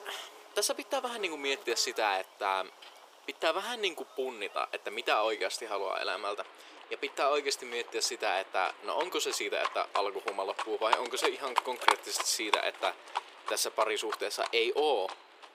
Tässä pitää vähän niin kuin miettiä sitä, että pitää vähän niin kuin punnita, että mitä oikeasti haluaa elämältä. Ja pitää oikeasti miettiä sitä, että no onko se siitä, että alkuhuuma loppuu vai onko se ihan konkreettisesti siitä, että tässä parisuhteessa ei ole